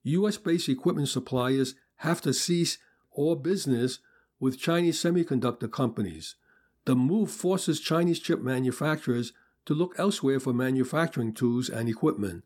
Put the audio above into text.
US-based equipment suppliers have to cease all business with Chinese semiconductor companies. The move forces Chinese chip manufacturers to look elsewhere for manufacturing tools and equipment,